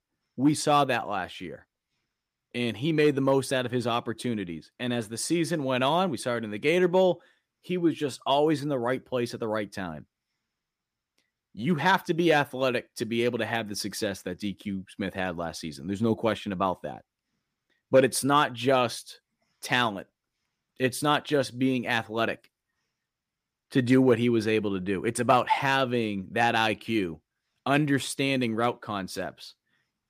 We saw that last year, and he made the most out of his opportunities. And as the season went on, we started in the Gator Bowl, he was just always in the right place at the right time. You have to be athletic to be able to have the success that DQ Smith had last season. There's no question about that. But it's not just talent, it's not just being athletic to do what he was able to do. It's about having that IQ, understanding route concepts.